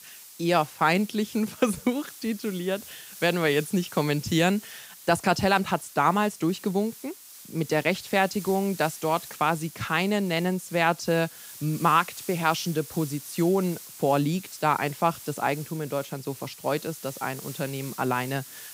eher feindlichen Versuch tituliert. Werden wir jetzt nicht kommentieren. Das Kartellamt hat es damals durchgewunken mit der Rechtfertigung, dass dort quasi keine nennenswerte marktbeherrschende Position vorliegt, da einfach das Eigentum in Deutschland so verstreut ist, dass ein Unternehmen alleine